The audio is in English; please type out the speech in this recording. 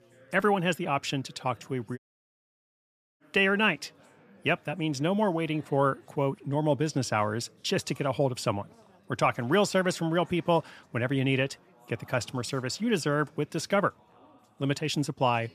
everyone has the option to talk to a real day or night. Yep, that means no more waiting for, quote, normal business hours just to get a hold of someone. We're talking real service from real people. Whenever you need it, get the customer service you deserve with Discover. Limitations apply.